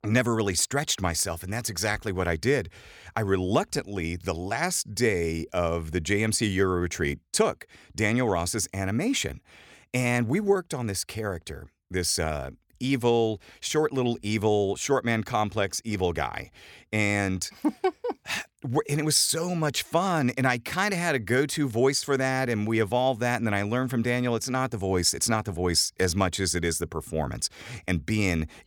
Never really stretched myself, and that's exactly what I did. I reluctantly, the last day of the JMC Euro Retreat, took Daniel Ross's animation. And we worked on this character, this uh, evil, short little evil, short man complex evil guy. And. And it was so much fun. And I kind of had a go to voice for that. And we evolved that. And then I learned from Daniel it's not the voice, it's not the voice as much as it is the performance and being